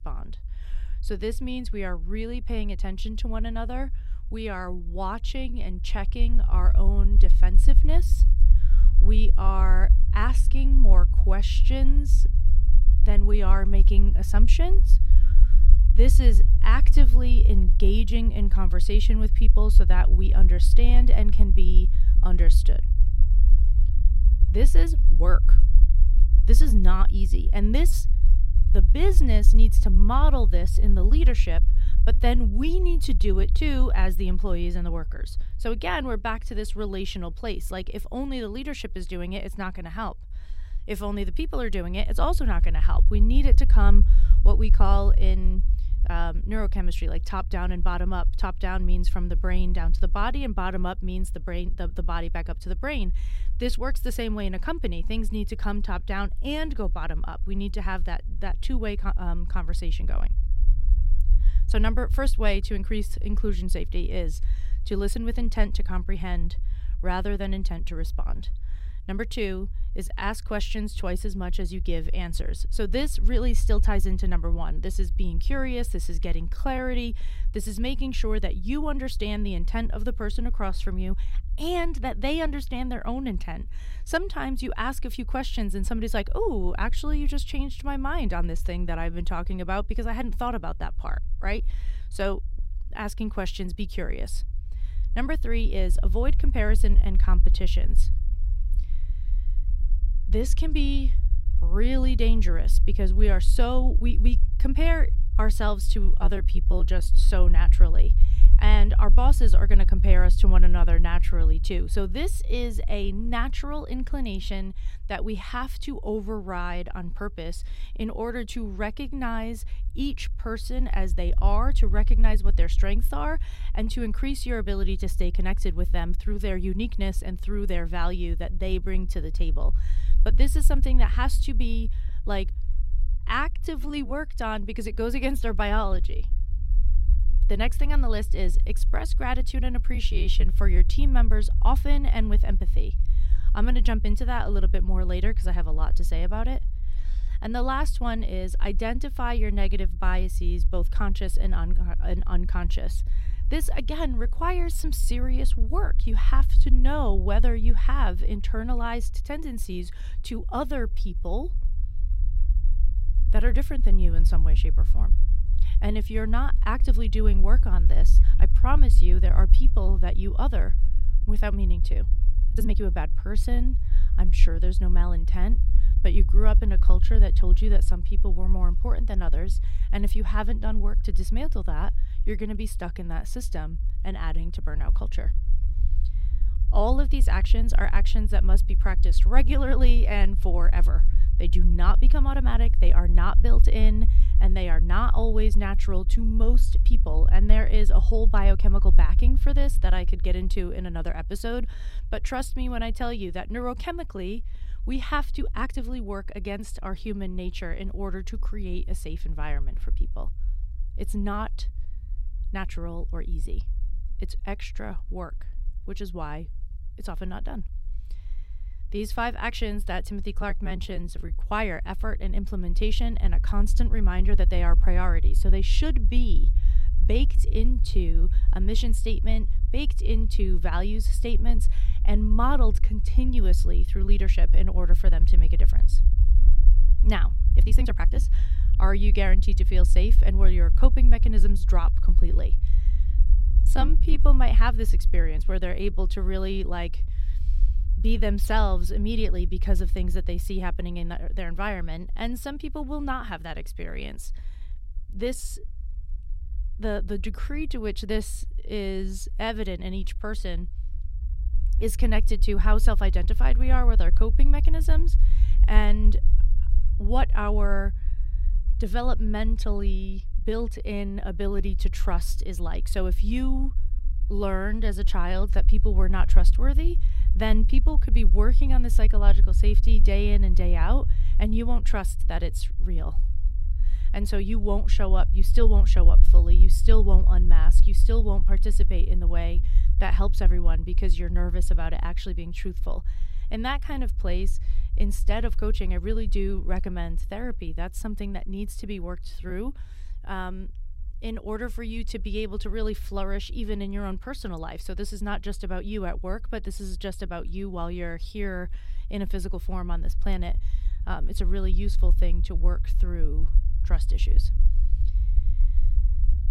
So, this means we are really paying attention to one another. We are watching and checking our own defensiveness. We are asking more questions than we are making assumptions. This is actively engaging in conversation with people so that we understand and can be understood. This is work. This is not easy. And this, the business needs to model this in the leadership, but then we need to do it too, as the employees and the workers. So again, we're back to this relational place. Like, if only the leadership is doing it, it's not going to help if only the people are doing it it's also not going to help we need it to come what we call in um, neurochemistry like top down and bottom up top down means from the brain down to the body and bottom up means the brain the, the body back up to the brain this works the same way in a company things need to come top down and go bottom up we need to have that that two way co- um, conversation going so number first way to increase inclusion safety is to listen with intent to comprehend rather than intent to respond Number two is ask questions twice as much as you give answers. So, this really still ties into number one. This is being curious. This is getting clarity. This is making sure that you understand the intent of the person across from you and that they understand their own intent. Sometimes you ask a few questions and somebody's like, oh, actually, you just changed my mind on this thing that I've been talking about because I hadn't thought about that part, right? So, asking questions, be curious. Number three is avoid comparison and competitions. This can be really dangerous because we are so, we, we compare ourselves to other people just so naturally. And our bosses are going to compare us to one another naturally too. So this is a natural inclination that we have to override on purpose in order to recognize each person as they are, to recognize what their strengths are, and to increase your ability to stay connected with them through their uniqueness and through their value that they bring to the table. But this is something that has to be like Actively worked on because it goes against our biology. The next thing on the list is express gratitude and appreciation for your team members often and with empathy. I'm going to jump into that a little bit more later because I have a lot to say about it. And the last one is identify your negative biases, both conscious and, un- and unconscious. This again requires some serious work. You have to know whether you have internalized tendencies to other people. That are different than you in some way, shape, or form. And if you're not actively doing work on this, I promise you there are people that you other without meaning to. It doesn't make you a bad person. I'm sure there's no malintent, but you grew up in a culture that told you that some people were more important than others. And if you haven't done work to dismantle that, you're gonna be stuck in that system and adding to burnout culture. All of these actions are actions that must be practiced regularly and forever. They do not become automatic. They are not built in and they are not always natural to most people. And there is a whole biochemical backing for this that I could get into in another episode. But trust me when I tell you that neurochemically, we have to actively work against our human nature in order to create a safe environment for people. It's not natural or easy, it's extra work which is why it's often not done. These five actions that Timothy Clark mentions require effort and implementation and a constant reminder that they are priorities. So they should be baked into a mission statement, baked into values statements and modeled continuously through leadership in order for them to make a difference. Now, if these things are practiced, are you guaranteed to feel safe and will your coping mechanisms drop completely? Some people might have this experience where they're able to really like be themselves immediately because of things that they see happening in the, their environment and some people will not have that experience. This the the degree to which this is evident in each person is connected to how self-identified we are with our coping mechanisms and what our Developmentally built in ability to trust is like. So, if you learned as a child that people were not trustworthy, then people could be working on the psychological safety day in and day out, and you won't trust that it's real. And so you won't show up. You still won't show up fully. You still won't unmask. You still won't participate in the way that helps everyone because you're nervous about it actually being truthful. In that kind of place, instead of coaching, I really do recommend therapy. That's something that needs to be worked through um, in order for you to be able to really flourish, even in your own personal life. So this is not just about you at work, but this is just about you while you're here in a physical form on this planet. Um, it's a really useful thing to work through trust issues